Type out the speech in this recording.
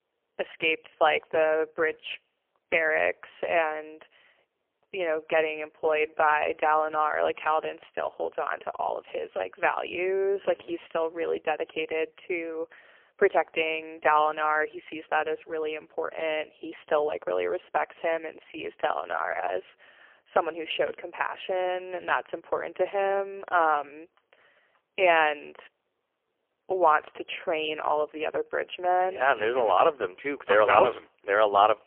escaped like the bridge barracks and, you know, getting employed by Dalinar, like Calden still holds on to all of his like values. Mm-hmm. Like he's still really dedicated to Protecting Dalinar, he sees that as really important. He still like really respects him and sees Dalinar as someone who showed compassion, and that's important to him. Um, and wants to train all of the other bridgemen. Yeah, and there's a lot of them too. There a are a thousand. lot of there are a lot of